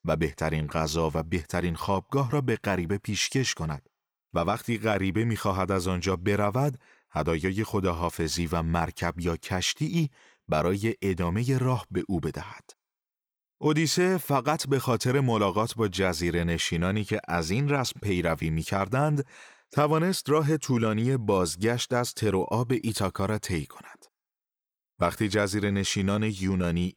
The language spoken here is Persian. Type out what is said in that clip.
و بهترین غذا و بهترین خوابگاه را به قریبه پیشکش کند و وقتی غریبه می خواهد از آنجا برود هدایای خداحافظی و مرکب یا کشتی برای ادامه راه به او بدهد. اودیسه فقط به خاطر ملاقات با جزیره نشینانی که از این رسم پیروی می کردند، توانست راه طولانی بازگشت از تروعا به ایتاکا را طی کند. وقتی جزیره نشینان یونانی